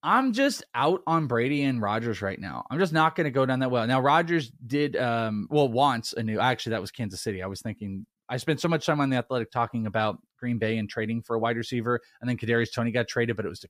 I'm just out on Brady and Rodgers right now. I'm just not going to go down that well. Now Rogers did um well once a new actually that was Kansas City. I was thinking I spent so much time on the athletic talking about. Green Bay and trading for a wide receiver, and then Kadarius Tony got traded, but it was to